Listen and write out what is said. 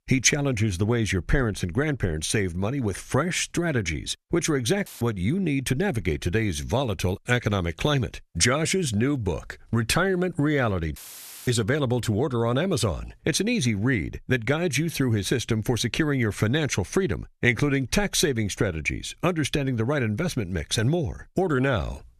he challenges the ways your parents and grandparents saved money with fresh strategies which are exactly what you need to navigate today's volatile economic climate josh's new book retirement reality is available to order on amazon it's an easy read that guides you through his system for securing your financial freedom including tax saving strategies understanding the right investment mix and more order now